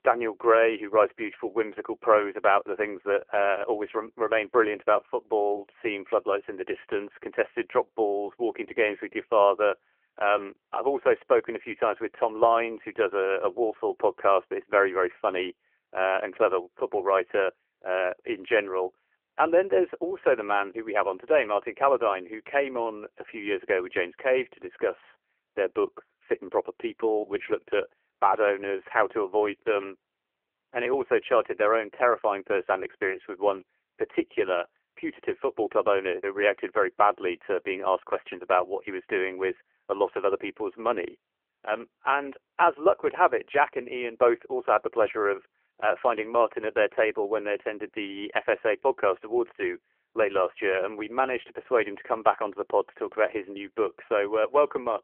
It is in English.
Daniel Gray, who writes beautiful, whimsical prose about the things that uh, always re- remain brilliant about football, seeing floodlights in the distance, contested drop balls, walking to games with your father. Um, I've also spoken a few times with Tom Lines, who does a, a Walsall podcast, but he's very, very funny uh, and clever football writer uh, in general. And then there's also the man who we have on today, Martin Calladine, who came on a few years ago with James Cave to discuss their book, Fit and Proper People, which looked at Bad owners, how to avoid them. And it also charted their own terrifying first hand experience with one particular putative football club owner who reacted very badly to being asked questions about what he was doing with a lot of other people's money. Um, and as luck would have it, Jack and Ian both also had the pleasure of uh, finding Martin at their table when they attended the FSA Podcast Awards due late last year. And we managed to persuade him to come back onto the pod to talk about his new book. So, uh, welcome,